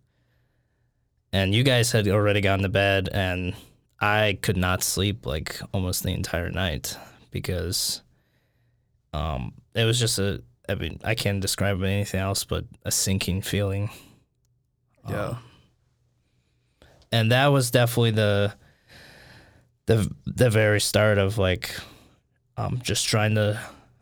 And you guys had already gone to bed, and I could not sleep like almost the entire night because um, it was just a i mean I can't describe anything else but a sinking feeling yeah, uh, and that was definitely the the the very start of like um just trying to